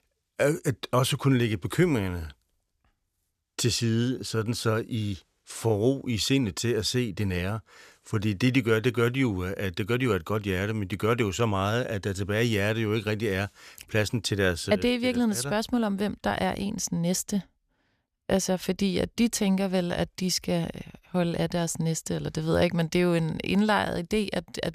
at også kunne lægge bekymringerne til side sådan så i få ro i sindet til at se det nære. Fordi det, de gør, det gør de jo at det gør de jo et godt hjerte, men de gør det jo så meget, at der tilbage i hjertet jo ikke rigtig er pladsen til deres... Er det i virkeligheden et spørgsmål om, hvem der er ens næste? Altså, fordi at de tænker vel, at de skal holde af deres næste, eller det ved jeg ikke, men det er jo en indlejret idé, at,